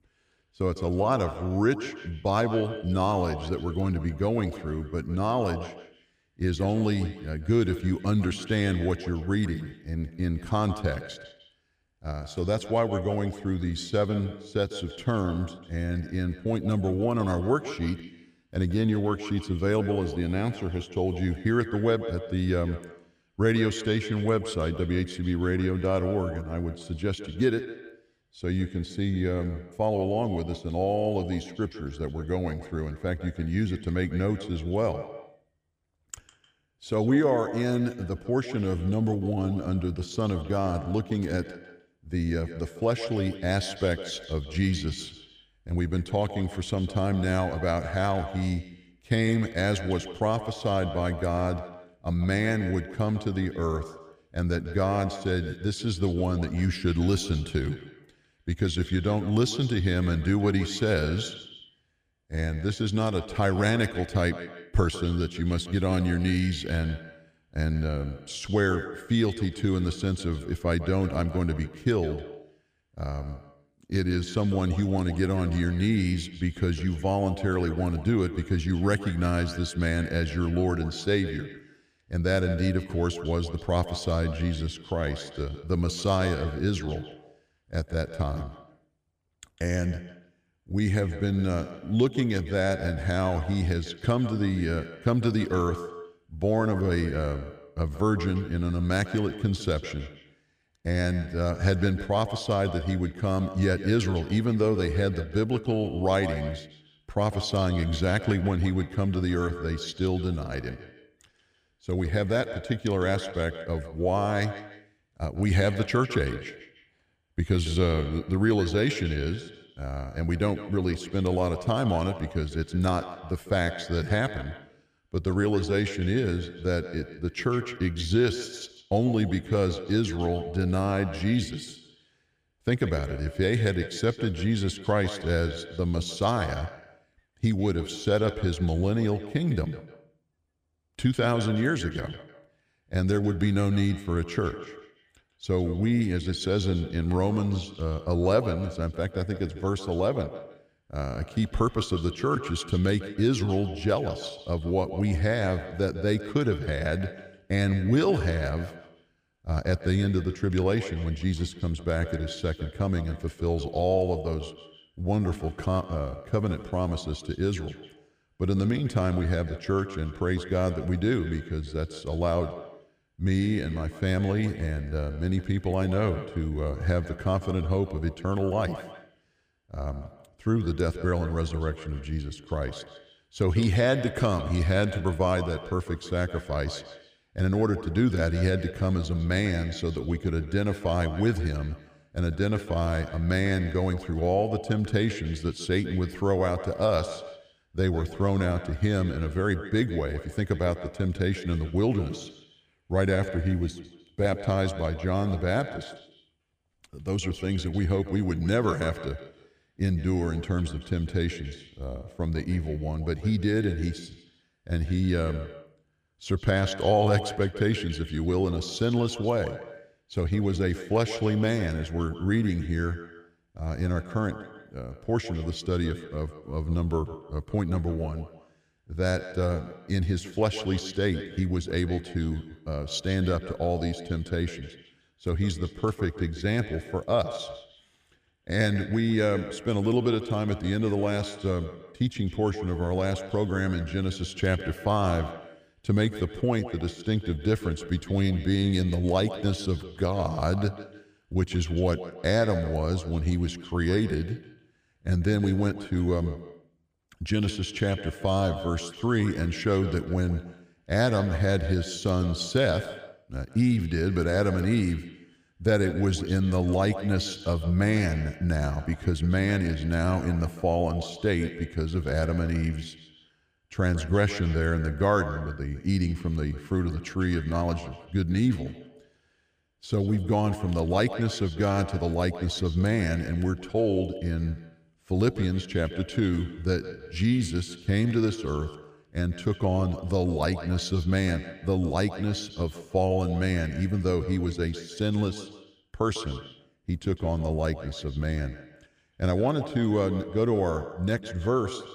So it's a lot of rich Bible knowledge that we're going to be going through, but knowledge is only good if you understand what you're reading in, in context. Uh, so that's why we're going through these seven sets of terms and in point number one on our worksheet, and again your worksheet's available as the announcer has told you here at the web at the um, radio station website wHCbradio.org and I would suggest you get it so you can see um, follow along with us in all of these scriptures that we're going through. In fact you can use it to make notes as well. So we are in the portion of number 1 under the son of god looking at the uh, the fleshly aspects of Jesus and we've been talking for some time now about how he came as was prophesied by god a man would come to the earth and that god said this is the one that you should listen to because if you don't listen to him and do what he says and this is not a tyrannical type person that you must get on your knees and and um, swear fealty to in the sense of if i don't i'm going to be killed um, it is someone you want to get on to your knees because you voluntarily want to do it because you recognize this man as your lord and savior and that indeed of course was the prophesied jesus christ uh, the messiah of israel at that time and we have been uh, looking at that and how he has come to the uh, come to the earth born of a uh, a virgin in an immaculate conception and uh, had been prophesied that he would come yet Israel even though they had the biblical writings prophesying exactly when he would come to the earth they still denied him so we have that particular aspect of why uh, we have the church age because uh, the, the realization is uh, and we don't really spend a lot of time on it because it's not the facts that happened. But the realization is that it, the church exists only because Israel denied Jesus. Think about it if they had accepted Jesus Christ as the Messiah, he would have set up his millennial kingdom 2,000 years ago, and there would be no need for a church. So, we, as it says in, in Romans uh, 11, in fact, I think it's verse 11, a uh, key purpose of the church is to make Israel jealous of what we have that they could have had and will have uh, at the end of the tribulation when Jesus comes back at his second coming and fulfills all of those wonderful co- uh, covenant promises to Israel. But in the meantime, we have the church, and praise God that we do, because that's allowed. Me and my family, and uh, many people I know, to uh, have the confident hope of eternal life um, through the death, burial, and resurrection of Jesus Christ. So, he had to come. He had to provide that perfect sacrifice. And in order to do that, he had to come as a man so that we could identify with him and identify a man going through all the temptations that Satan would throw out to us. They were thrown out to him in a very big way. If you think about the temptation in the wilderness, Right after he was baptized by John the Baptist, those are things that we hope we would never have to endure in terms of temptations uh, from the evil one. But he did, and he, and he um, surpassed all expectations, if you will, in a sinless way. So he was a fleshly man, as we're reading here uh, in our current uh, portion of the study of of, of number uh, point number one that uh, in his fleshly state he was able to uh, stand up to all these temptations so he's the perfect example for us and we um, spent a little bit of time at the end of the last um, teaching portion of our last program in genesis chapter 5 to make the point the distinctive difference between being in the likeness of god which is what adam was when he was created and then we went to um Genesis chapter 5, verse 3, and showed that when Adam had his son Seth, Eve did, but Adam and Eve, that it was in the likeness of man now, because man is now in the fallen state because of Adam and Eve's transgression there in the garden with the eating from the fruit of the tree of knowledge of good and evil. So we've gone from the likeness of God to the likeness of man, and we're told in Philippians chapter 2 that. Jesus came to this earth and took on the likeness of man, the likeness of fallen man. Even though he was a sinless person, he took on the likeness of man. And I wanted to uh, go to our next verse